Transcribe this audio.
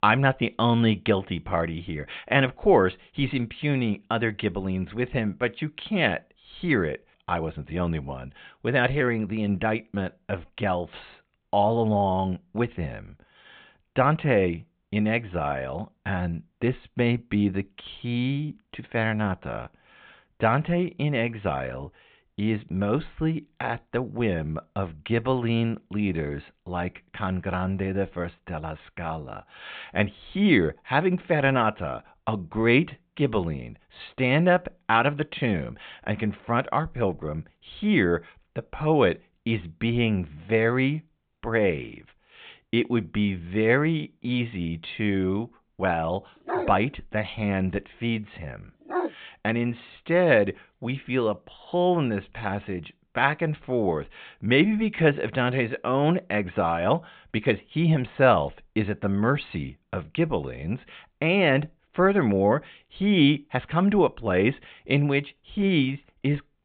I'm not the only guilty party here. And of course, he's impugning other Ghibellines with him, but you can't hear it, I wasn't the only one, without hearing the indictment of Guelphs all along with him. Dante. In exile, and this may be the key to Ferranata, Dante in exile is mostly at the whim of Ghibelline leaders like Cangrande Grande the First della Scala, and here, having Ferranata, a great Ghibelline, stand up out of the tomb and confront our pilgrim. Here, the poet is being very brave. It would be very easy to, well, bite the hand that feeds him. And instead, we feel a pull in this passage back and forth, maybe because of Dante's own exile, because he himself is at the mercy of Ghibellines. And furthermore, he has come to a place in which he is